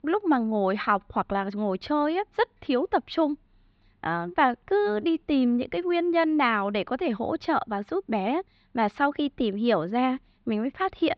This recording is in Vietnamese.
lúc mà ngồi học Hoặc là ngồi chơi rất thiếu tập trung Và cứ đi tìm Những cái nguyên nhân nào Để có thể hỗ trợ và giúp bé Và sau khi tìm hiểu ra Mình mới phát